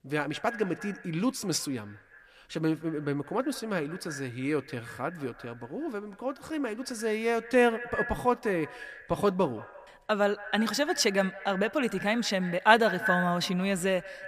והמשפט גם מטיל אילוץ מסוים. עכשיו, במקומות מסוימים האילוץ הזה יהיה יותר חד ויותר ברור, ובמקומות אחרים האילוץ הזה יהיה יותר, פחות ברור. אבל אני חושבת שגם הרבה פוליטיקאים שהם בעד הרפורמה או השינוי הזה,